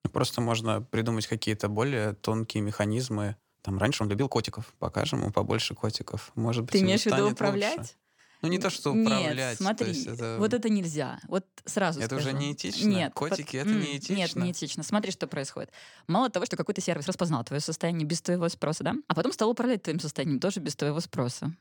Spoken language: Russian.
Просто можно придумать какие-то более тонкие механизмы. Там, раньше он любил котиков. Покажем ему побольше котиков. Может быть, Ты имеешь в виду управлять? Лучше? Ну, не то, что управлять. Нет, смотри, есть это... вот это нельзя. Вот сразу Это скажу. уже не этично. Нет, котики по... это не этично. Нет, не этично. Смотри, что происходит. Мало того, что какой-то сервис распознал твое состояние без твоего спроса, да, а потом стал управлять твоим состоянием тоже без твоего спроса.